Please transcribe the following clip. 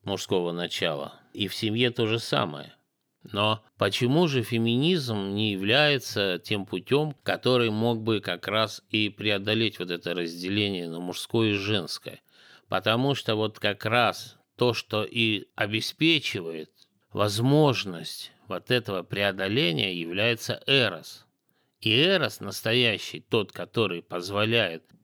мужского начала. И в семье то же самое. Но почему же феминизм не является тем путем, который мог бы как раз и преодолеть вот это разделение на мужское и женское? Потому что вот как раз то, что и обеспечивает возможность вот этого преодоления, является эрос. И эрос настоящий, тот, который позволяет